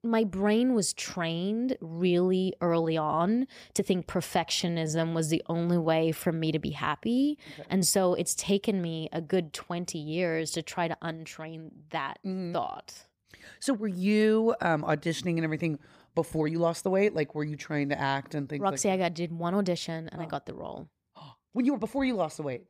my brain was trained really early on to think perfectionism was the only way for me to be happy. Okay. And so it's taken me a good 20 years to try to untrain that mm-hmm. thought. So were you um, auditioning and everything before you lost the weight? Like, were you trying to act and think? Roxy, like- I got, did one audition and oh. I got the role. when you were, before you lost the